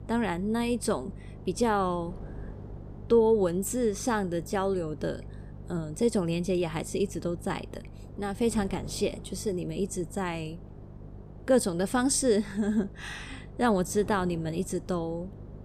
当然，那一种比较。多文字上的交流的，嗯，这种连接也还是一直都在的。那非常感谢，就是你们一直在各种的方式 让我知道你们一直都